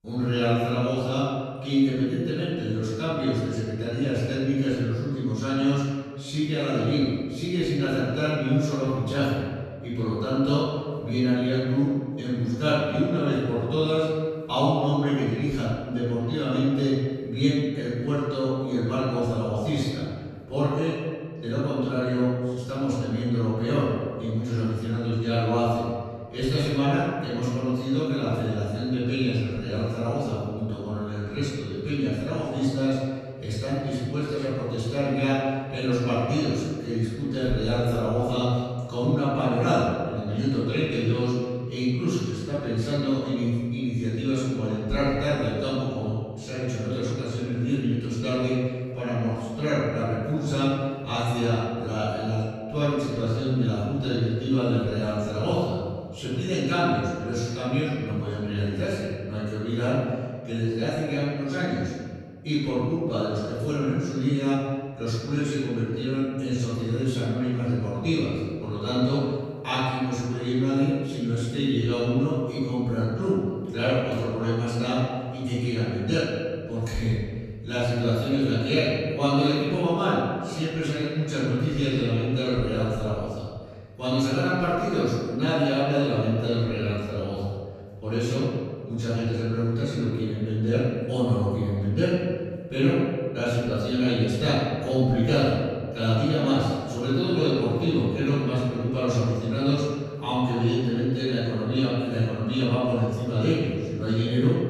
Un Real Zaragoza que independientemente de los cambios de secretarías técnicas en los últimos años, sigue a la deriva, sigue sin acertar ni un solo fichaje. Y por lo tanto, bien haría el club en buscar de una vez por todas a un hombre que dirija deportivamente bien el puerto y el barco zaragocista, porque de lo contrario estamos temiendo lo peor y muchos aficionados ya lo hacen. Esta semana hemos conocido que la Federación de Peñas del Real Zaragoza, junto con el resto de Peñas Zaragocistas, están dispuestas a protestar ya en los partidos que dispute Real Zaragoza. Con una pañolada en el minuto 32, e incluso se está pensando en iniciativas como el entrar tarde al campo, como se ha hecho en otras ocasiones, 10 minutos tarde, para mostrar la repulsa hacia la, la actual situación de la Junta Directiva del Real Zaragoza. Se piden cambios, pero esos cambios no pueden realizarse. No hay que olvidar que desde hace ya unos años, y por culpa de los que fueron en su día, los clubes se convirtieron en sociedades anónimas deportivas. Por lo tanto, aquí no se puede ir nadie si no es que llega uno y compra el club. Claro, otro problema está en que quieran vender, porque la situación es la que hay. Cuando el equipo va mal, siempre salen muchas noticias de la venta del Real Zaragoza. Cuando se ganan partidos, nadie habla de la venta del Real Zaragoza. Por eso, mucha gente se pregunta si lo quieren vender o no lo quieren vender. Pero la situación ahí está. Complicada, cada día más, sobre todo en lo deportivo, que es lo que más preocupa a los aficionados, aunque evidentemente la economía, la economía va por encima de ello. Si no hay dinero,